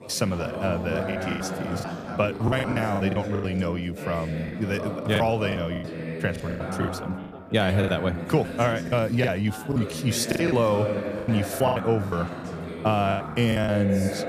some of the uh, the ATSTs. But right now, they don't really know you from they, yeah. for all they know, you're transporting more troops in. Yeah, I head that way. Cool. All right. Uh, yeah, you, you you stay low and you fly over, uh, and